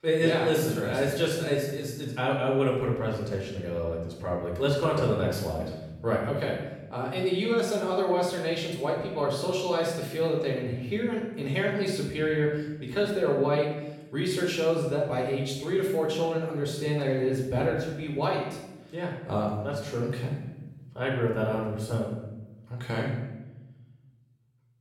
It, it, yeah, listen, it's just it's, it's, it's, it's, I, I wouldn't put a presentation together like this probably. Let's go on right. to the next slide. Right. Okay. Uh, in the U.S. and other Western nations, white people are socialized to feel that they are inherent inherently superior because they are white. Research shows that by age three to four, children understand that it is better to be white. Yeah. Uh, that's true. Okay. I agree with that hundred percent. Okay.